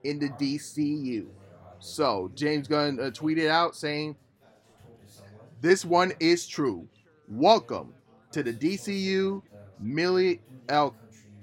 in the DCU. So, James Gunn uh, tweeted out saying, this one is true. Welcome to the DCU